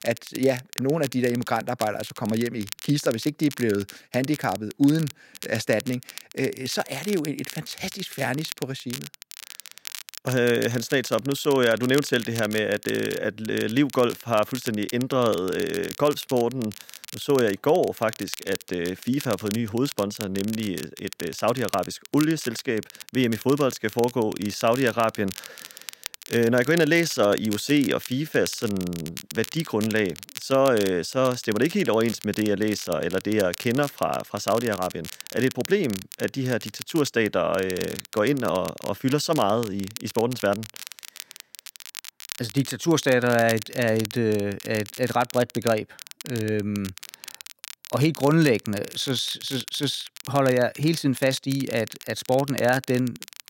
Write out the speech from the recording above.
at ja, nogle af de der immigrantarbejdere altså kommer hjem i kister, hvis ikke de er blevet handicappet uden erstatning, øh, så er det jo et fantastisk fernis på regimet han op. nu så jeg du nævnte selv det her med at at livgolf har fuldstændig ændret golfsporten nu så jeg i går faktisk at FIFA har fået en ny hovedsponsor nemlig et saudiarabisk olieselskab VM i fodbold skal foregå i Saudi-Arabien når jeg går ind og læser IOC og FIFA, sådan hvad de grundlag, så, så stemmer det ikke helt overens med det, jeg læser eller det, jeg kender fra, fra Saudi-Arabien. Er det et problem, at de her diktaturstater går ind og, og fylder så meget i, i sportens verden? Altså, diktaturstater er et, er et, er et, er et ret bredt begreb. Øhm, og helt grundlæggende, så, så, så holder jeg hele tiden fast i, at, at sporten er den